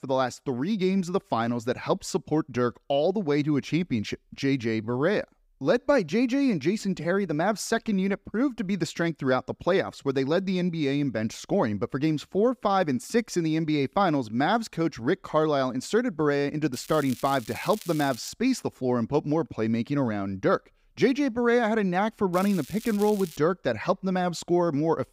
for the last three games of the finals that helped support Dirk all the way to a championship: JJ Barea. Led by JJ and Jason Terry, the Mavs' second unit proved to be the strength throughout the playoffs, where they led the NBA in bench scoring. But for games 4, 5, and 6 in the NBA Finals, Mavs coach Rick Carlisle inserted Brea into the starting five to help the Mavs space the floor and put more playmaking around Dirk. JJ Berea had a knack for running the pick and roll with Dirk that helped the Mavs score more